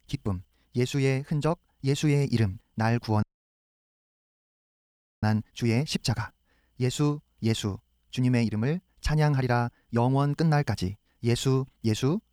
기쁨, 예수의 흔적, 예수의 이름, 날 구원한 주의 십자가, 예수, 예수, 주님의 이름을 찬양하리라. 영원 끝날까지 예수 예수